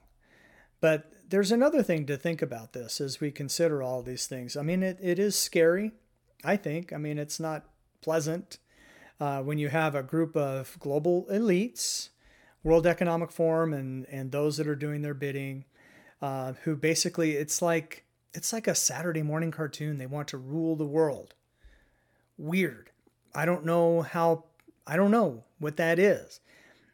but there's another thing to think about this as we consider all these things. I mean, it, it is scary, I think. I mean, it's not pleasant. Uh, when you have a group of global elites world economic forum and, and those that are doing their bidding uh, who basically it's like it's like a saturday morning cartoon they want to rule the world weird i don't know how i don't know what that is